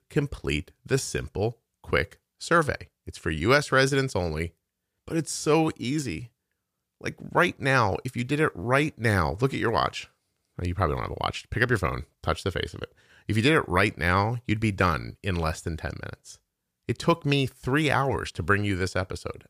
complete the simple, quick survey. It's for US residents only, but it's so easy. Like right now, if you did it right now, look at your watch. Well, you probably don't have a watch. Pick up your phone, touch the face of it. If you did it right now, you'd be done in less than 10 minutes. It took me three hours to bring you this episode,